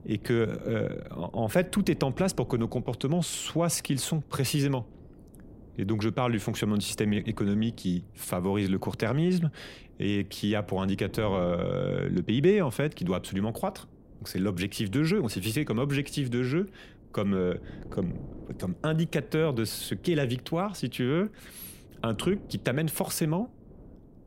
Et que, euh, en fait, tout est en place pour que nos comportements soient ce qu'ils sont précisément. Et donc je parle du fonctionnement du système économique qui favorise le court-termisme et qui a pour indicateur euh, le PIB, en fait, qui doit absolument croître. Donc c'est l'objectif de jeu. On s'est fixé comme objectif de jeu, comme euh, comme, comme indicateur de ce qu'est la victoire, si tu veux, un truc qui t'amène forcément